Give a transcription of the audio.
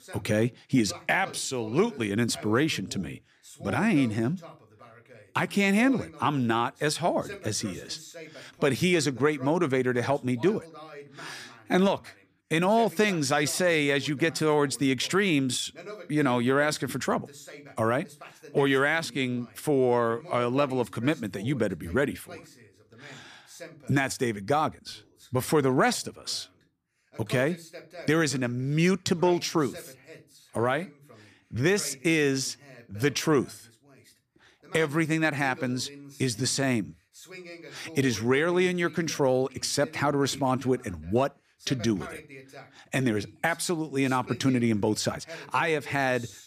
okay? He is absolutely an inspiration to me, but I ain't him. I can't handle it. I'm not as hard as he is, but he is a great motivator to help me do it. And look, in all things I say, as you get towards the extremes, you know, you're asking for trouble, all right? Or you're asking for a level of commitment that you better be ready for. And that's David Goggins. But for the rest of us, okay, there is an immutable truth, all right? This is the truth. Everything that happens is the same, it is rarely in your control except how to respond to it and what to do with it. And there is absolutely an opportunity in both sides. I have had